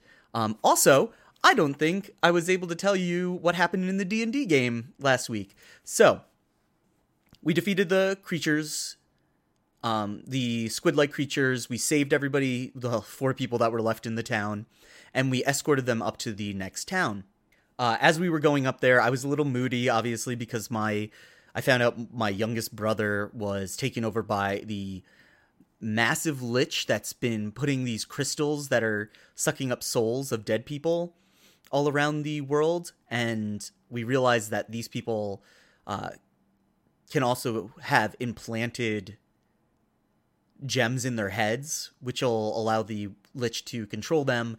Um, also, I don't think I was able to tell you what happened in the D&D game last week. So, we defeated the creatures. Um, the squid-like creatures. We saved everybody, the four people that were left in the town, and we escorted them up to the next town. Uh, as we were going up there, I was a little moody, obviously, because my I found out my youngest brother was taken over by the massive lich that's been putting these crystals that are sucking up souls of dead people all around the world, and we realized that these people uh, can also have implanted. Gems in their heads, which will allow the lich to control them